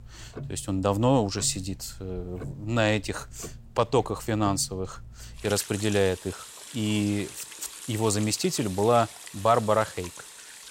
то есть он давно уже сидит на этих потоках финансовых и распределяет их и его заместитель была барбара хейк